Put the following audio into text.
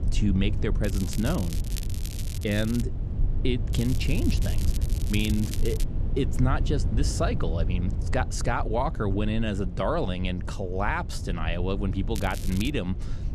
to make their presence known, and it can change things. I mean. It, it's not just this cycle i mean scott, scott walker went in as a darling and collapsed in iowa when people got to meet him